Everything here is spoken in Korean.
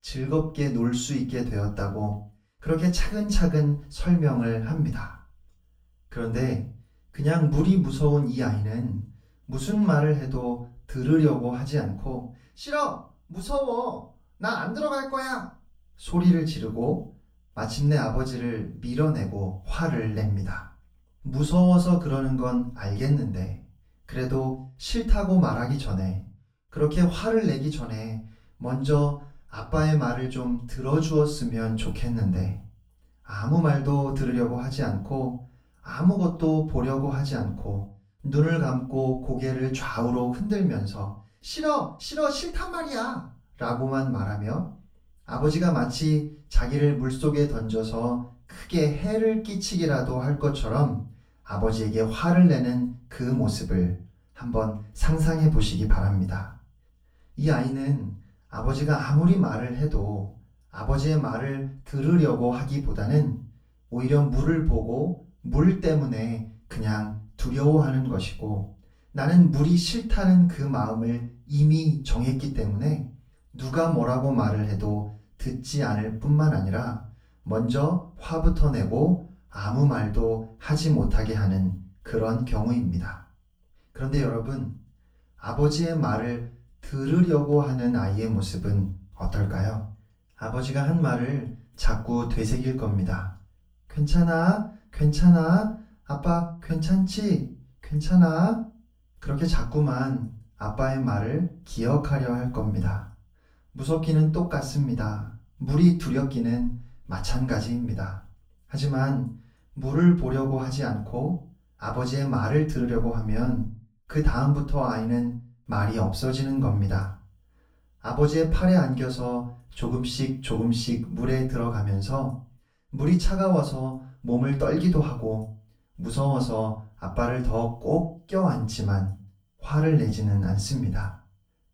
즐겁게 놀수 있게 되었다고 그렇게 차근차근 설명을 합니다. 그런데 그냥 물이 무서운 이 아이는 무슨 말을 해도 들으려고 하지 않고, 싫어! 무서워! 나안 들어갈 거야! 소리를 지르고, 마침내 아버지를 밀어내고 화를 냅니다. 무서워서 그러는 건 알겠는데, 그래도 싫다고 말하기 전에, 그렇게 화를 내기 전에, 먼저 아빠의 말을 좀 들어주었으면 좋겠는데, 아무 말도 들으려고 하지 않고, 아무것도 보려고 하지 않고, 눈을 감고 고개를 좌우로 흔들면서, 싫어, 싫어, 싫단 말이야! 라고만 말하며 아버지가 마치 자기를 물 속에 던져서 크게 해를 끼치기라도 할 것처럼 아버지에게 화를 내는 그 모습을 한번 상상해 보시기 바랍니다. 이 아이는 아버지가 아무리 말을 해도 아버지의 말을 들으려고 하기보다는 오히려 물을 보고 물 때문에 그냥 두려워하는 것이고 나는 물이 싫다는 그 마음을 이미 정했기 때문에 누가 뭐라고 말을 해도 듣지 않을 뿐만 아니라 먼저 화부터 내고 아무 말도 하지 못하게 하는 그런 경우입니다. 그런데 여러분, 아버지의 말을 들으려고 하는 아이의 모습은 어떨까요? 아버지가 한 말을 자꾸 되새길 겁니다. 괜찮아, 괜찮아, 아빠, 괜찮지? 괜찮아? 그렇게 자꾸만 아빠의 말을 기억하려 할 겁니다. 무섭기는 똑같습니다. 물이 두렵기는 마찬가지입니다. 하지만 물을 보려고 하지 않고 아버지의 말을 들으려고 하면 그 다음부터 아이는 말이 없어지는 겁니다. 아버지의 팔에 안겨서 조금씩 조금씩 물에 들어가면서 물이 차가워서 몸을 떨기도 하고 무서워서 아빠를 더꼭 껴안지만 화를 내지는 않습니다.